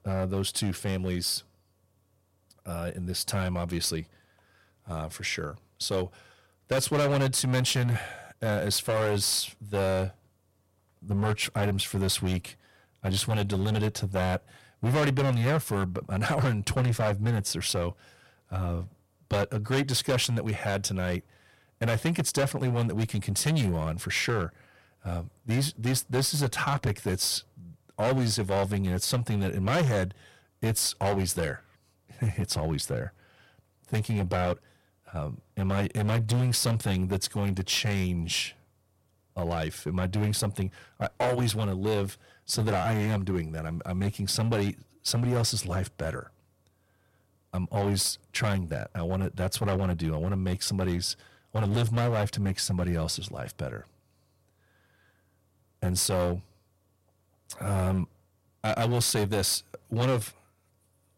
those two families. Uh, in this time obviously uh, for sure so that's what i wanted to mention uh, as far as the the merch items for this week i just wanted to limit it to that we've already been on the air for an hour and 25 minutes or so uh, but a great discussion that we had tonight and i think it's definitely one that we can continue on for sure uh, these these this is a topic that's always evolving and it's something that in my head it's always there it's always there. Thinking about, um, am I am I doing something that's going to change a life? Am I doing something? I always want to live so that I am doing that. I'm I'm making somebody somebody else's life better. I'm always trying that. I want to. That's what I want to do. I want to make somebody's. I want to live my life to make somebody else's life better. And so, um, I, I will say this. One of